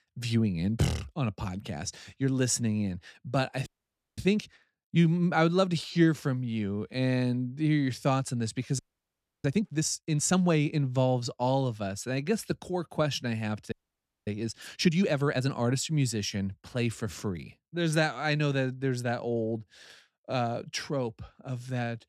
viewing in pfft, on a podcast you're listening in, but I think you i would love to hear from you and hear your thoughts on this because i think this in some way involves all of us and i guess the core question i have today is should you ever as an artist or musician play for free there's that i know that there's that old uh, trope of that